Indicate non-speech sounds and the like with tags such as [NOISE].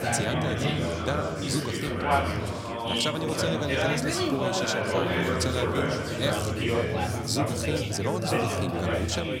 ציינת את זה, היא נולדה מזוג אחים. ועכשיו אני רוצה רגע להיכנס לסיפור האישי שלך, אני רוצה להבין [אח] איך זוג אחים, זה לא רק זוג אחים, גם היו שם